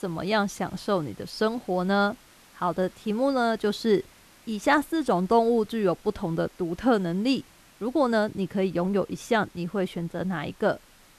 么样享受你的生活呢？好的，题目呢就是：以下四种动物具有不同的独特能力，如果呢你可以拥有一项，你会选择哪一个